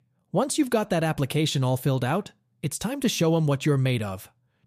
Once you've got that application all filled out, it's time to show them what you're made of.